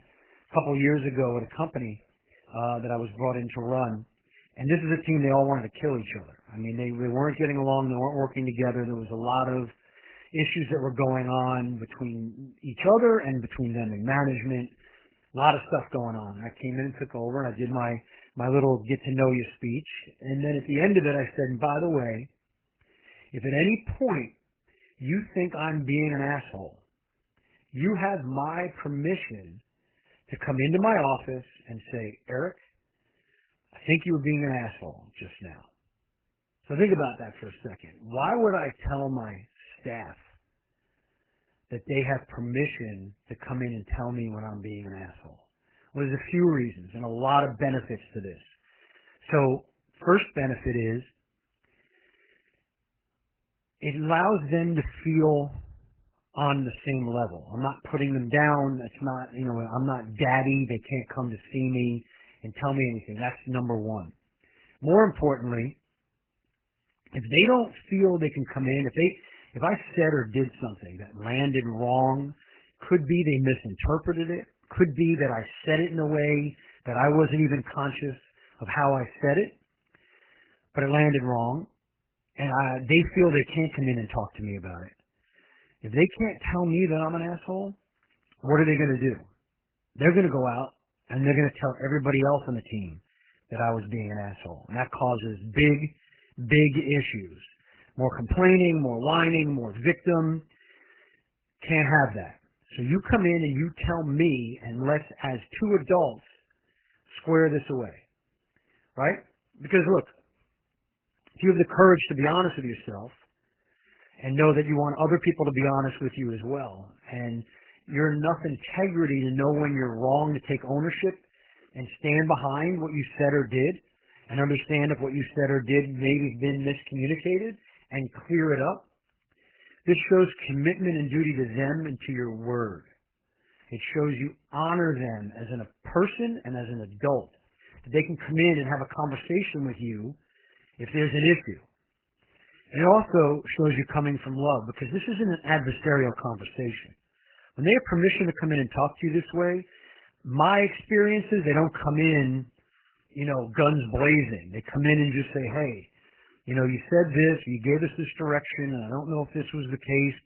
a couple of years ago at a company uh, that I was brought in to run and this is a team, they all wanted to kill each other. I mean, they, they weren't getting along. They weren't working together. There was a lot of issues that were going on between each other and between them and management. A lot of stuff going on. And I came in and took over and I did my, my little get to know you speech. And then at the end of it, I said, And by the way, if at any point you think I'm being an asshole, you have my permission to come into my office and say, Eric. I think you were being an asshole just now. So, think about that for a second. Why would I tell my staff that they have permission to come in and tell me when I'm being an asshole? Well, there's a few reasons and a lot of benefits to this. So, first benefit is it allows them to feel on the same level. I'm not putting them down. It's not, you know, I'm not daddy, they can't come to see me and tell me anything. That's number 1. More importantly, if they don't feel they can come in, if they if I said or did something that landed wrong, could be they misinterpreted it, could be that I said it in a way that I wasn't even conscious of how I said it, but it landed wrong and I they feel they can't come in and talk to me about it. If they can't tell me that I'm an asshole, what are they gonna do? They're gonna go out and they're gonna tell everybody else on the team that I was being an asshole. And that causes big, big issues. More complaining, more whining, more victim. Can't have that. So you come in and you tell me, and let's, as two adults, square this away. Right? Because look, if you have the courage to be honest with yourself, and know that you want other people to be honest with you as well. And you're enough integrity to know when you're wrong to take ownership and stand behind what you said or did and understand if what you said or did maybe been miscommunicated and clear it up. This shows commitment and duty to them and to your word. It shows you honor them as in a person and as an adult that they can come in and have a conversation with you if there's an issue and it also shows you coming from love because this isn't an adversarial conversation when they have permission to come in and talk to you this way my experiences they don't come in you know guns blazing they come in and just say hey you know you said this or you gave us this direction and i don't know if this was the case